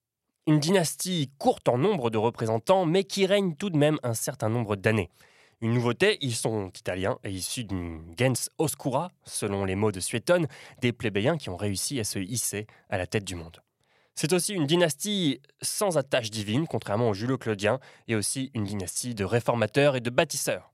Une dynastie courte en nombre de représentants, mais qui règne tout de même un certain nombre d'années. Une nouveauté, ils sont italiens et issus d'une gens oscura selon les mots de Suétone, des plébéiens qui ont réussi à se hisser à la tête du monde. C'est aussi une dynastie sans attache divine contrairement aux Julio-Claudiens et aussi une dynastie de réformateurs et de bâtisseurs.